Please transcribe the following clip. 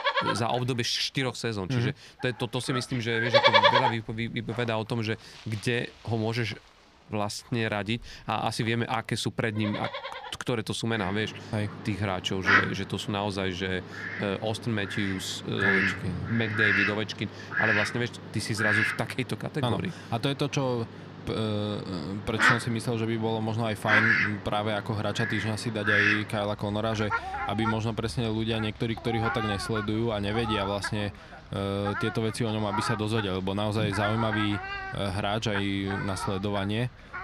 za obdobie 4 sezón. Mm-hmm. Čiže to, to, to, si myslím, že vieš, ako veľa vypovedá o tom, že kde ho môžeš vlastne radiť. A asi vieme, aké sú pred ním, a ktoré to sú mená, vieš, Hej. tých hráčov, že, že to sú naozaj, že Austin Matthews, Ovečkin. Eh, McDavid, Ovečkin, ale vlastne, vieš, ty si zrazu v takejto kategórii. Ano. A to je to, čo P- prečo som si myslel, že by bolo možno aj fajn práve ako hrača týždňa si dať aj Kyle'a konora, že aby možno presne ľudia, niektorí, ktorí ho tak nesledujú a nevedia vlastne e, tieto veci o ňom, aby sa dozvedeli. Lebo naozaj je zaujímavý hráč aj na sledovanie